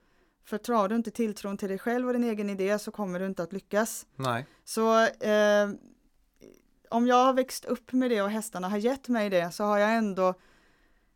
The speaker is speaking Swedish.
För tar du inte tilltron till dig själv och din egen idé så kommer du inte att lyckas. Nej. Så eh, om jag har växt upp med det och hästarna har gett mig det så har jag ändå